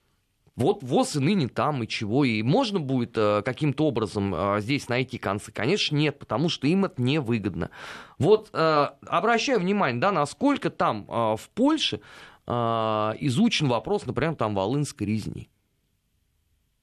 Вот воз и ныне там, и чего, и можно будет каким-то образом здесь найти концы? Конечно, нет, потому что им это невыгодно. Вот обращаю внимание, да, насколько там в Польше изучен вопрос, например, там Волынской резни.